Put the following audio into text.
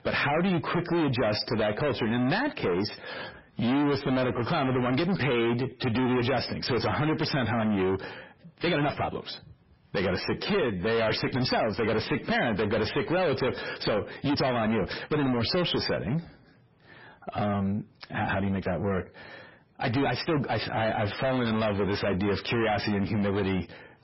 But how do you quickly adjust to that culture? And in that case, you as the medical clown are the one getting paid to do the adjusting. So it's 100% on you. They got enough problems. They got a sick kid. They are sick themselves. They got a sick parent. They've got a sick relative. So it's all on you. But in a more social setting, um, how, how do you make that work? I do. I still. I. have fallen in love with this idea of curiosity and humility